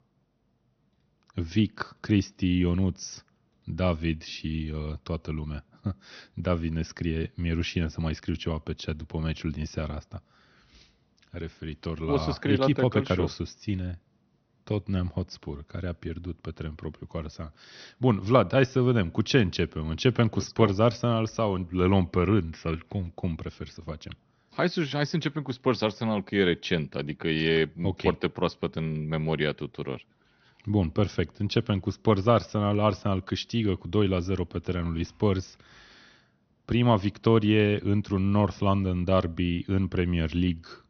Vic, Cristi, Ionuț, David și toată lumea. David ne scrie, mi-e rușine să mai scriu ceva pe cea după meciul din seara asta. Referitor la echipa pe care o susține. Tot am Hotspur, care a pierdut pe tren propriu cu Arsenal. Bun, Vlad, hai să vedem. Cu ce începem? Începem cu Spurs-Arsenal sau le luăm pe rând? Cum, cum prefer să facem? Hai să, hai să începem cu Spurs-Arsenal, că e recent. Adică e okay. foarte proaspăt în memoria tuturor. Bun, perfect. Începem cu Spurs-Arsenal. Arsenal câștigă cu 2-0 pe terenul lui Spurs. Prima victorie într-un North London Derby în Premier League